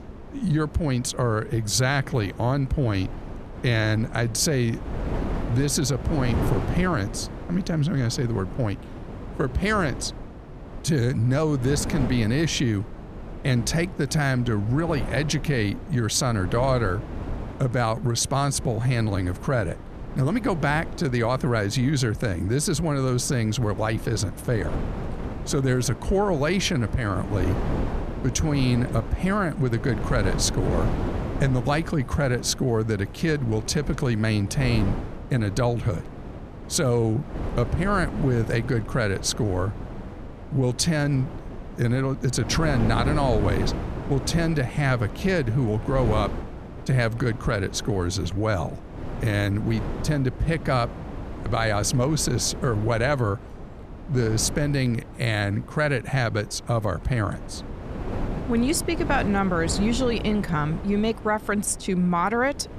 your points are exactly on point. And I'd say this is a point for parents. How many times am I going to say the word point? For parents to know this can be an issue and take the time to really educate your son or daughter about responsible handling of credit. Now, let me go back to the authorized user thing. This is one of those things where life isn't fair. So, there's a correlation apparently between a parent with a good credit score and the likely credit score that a kid will typically maintain in adulthood. So, a parent with a good credit score will tend, and it'll, it's a trend, not an always, will tend to have a kid who will grow up to have good credit scores as well. And we tend to pick up by osmosis or whatever. The spending and credit habits of our parents. When you speak about numbers, usually income, you make reference to moderate,